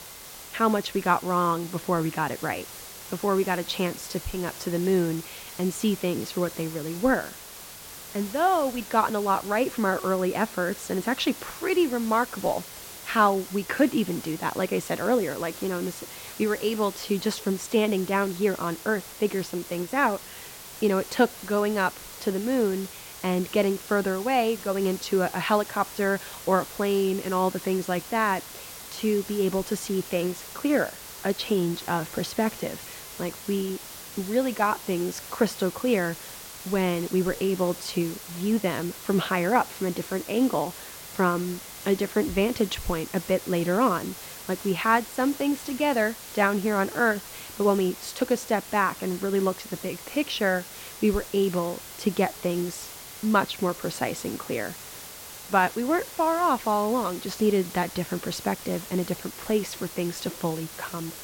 how much we got wrong before we got it right before we got a chance to ping up to the moon and see things for what they really were and though we'd gotten a lot right from our early efforts and it's actually pretty remarkable how we could even do that like i said earlier like you know in this we were able to just from standing down here on earth figure some things out you know it took going up to the moon and getting further away going into a, a helicopter or a plane and all the things like that to be able to see things clearer a change of perspective. Like, we really got things crystal clear when we were able to view them from higher up, from a different angle, from a different vantage point a bit later on. Like, we had some things together down here on Earth, but when we took a step back and really looked at the big picture, we were able to get things much more precise and clear. But we weren't far off all along, just needed that different perspective and a different place for things to fully come